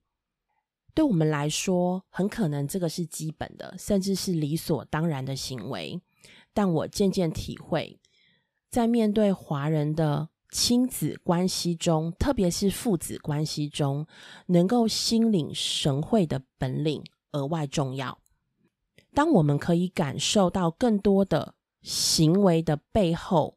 ，对我们来说很可能这个是基本的，甚至是理所当然的行为。但我渐渐体会，在面对华人的亲子关系中，特别是父子关系中，能够心领神会的本领额外重要。当我们可以感受到更多的行为的背后